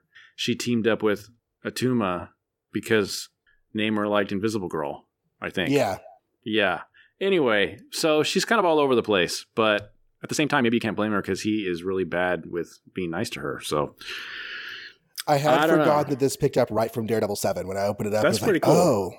she teamed up with Atuma because Neymar liked Invisible Girl, I think. Yeah. Yeah. Anyway, so she's kind of all over the place, but at the same time maybe you can't blame her cuz he is really bad with being nice to her. So I had forgotten that this picked up right from Daredevil seven when I opened it up. That's it pretty like, cool. Oh,